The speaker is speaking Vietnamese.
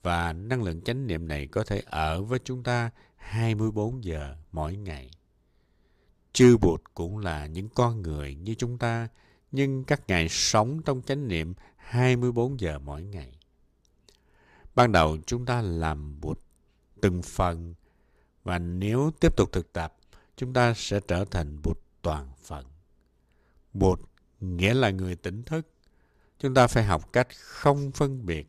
và năng lượng chánh niệm này có thể ở với chúng ta 24 giờ mỗi ngày. Chư bụt cũng là những con người như chúng ta, nhưng các ngài sống trong chánh niệm 24 giờ mỗi ngày. Ban đầu chúng ta làm bụt từng phần và nếu tiếp tục thực tập, chúng ta sẽ trở thành bụt toàn phận. Bụt nghĩa là người tỉnh thức. Chúng ta phải học cách không phân